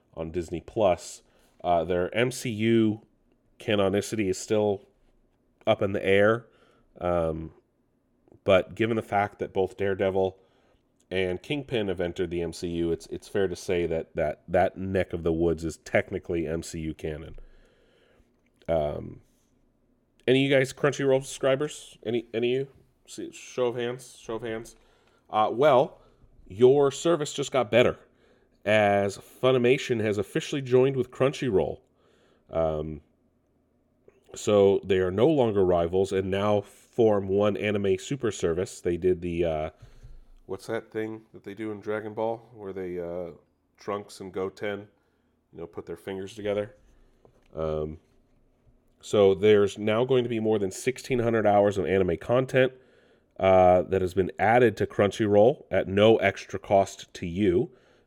on disney plus uh, their mcu canonicity is still up in the air um but given the fact that both daredevil and kingpin have entered the mcu it's it's fair to say that that that neck of the woods is technically mcu canon um any of you guys crunchyroll subscribers any any of you show of hands show of hands uh well your service just got better as funimation has officially joined with crunchyroll um so they are no longer rivals and now form one anime super service they did the uh. what's that thing that they do in dragon ball where they uh trunks and goten you know put their fingers together um so there's now going to be more than sixteen hundred hours of anime content uh that has been added to crunchyroll at no extra cost to you